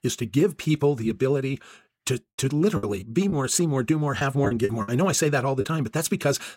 is to give people the ability to, to literally be more see more do more have more and give more i know i say that all the time but that's because